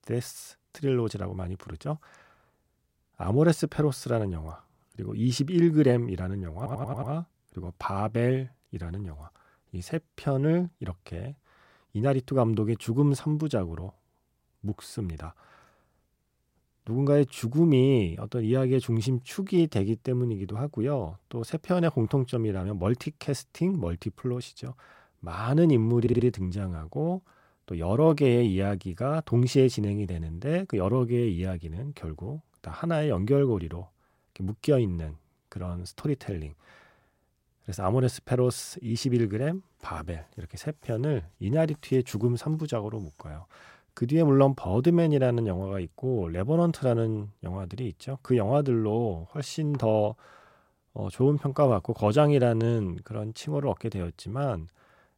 데스 트릴로지라고 많이 부르죠. 아모레스 페로스라는 영화 그리고 21그램이라는 영화 그리고 바벨이라는 영화 이세 편을 이렇게 이나리토 감독의 죽음 삼부작으로 묶습니다. 누군가의 죽음이 어떤 이야기의 중심축이 되기 때문이기도 하고요. 또세 편의 공통점이라면 멀티 캐스팅, 멀티 플롯이죠. 많은 인물이 등장하고, 또 여러 개의 이야기가 동시에 진행이 되는데, 그 여러 개의 이야기는 결국 하나의 연결고리로 묶여 있는 그런 스토리텔링. 그래서 아모레스페로스 21그램, 바벨, 이렇게 세 편을 이나리티의 죽음 3부작으로 묶어요. 그 뒤에 물론 버드맨이라는 영화가 있고, 레버넌트라는 영화들이 있죠. 그 영화들로 훨씬 더 좋은 평가 받고, 거장이라는 그런 칭호를 얻게 되었지만,